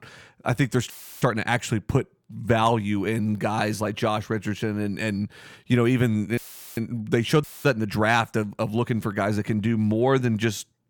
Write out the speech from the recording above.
I think they're starting to actually put value in guys like Josh Richardson. And, and you know, even in, they showed that in the draft of, of looking for guys that can do more than just